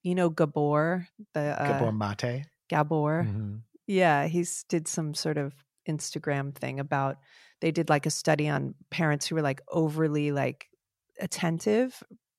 you know, Gabor, the uh, Gabor Mate. Gabor. Mm-hmm. Yeah. He's did some sort of Instagram thing about they did like a study on parents who were like overly like attentive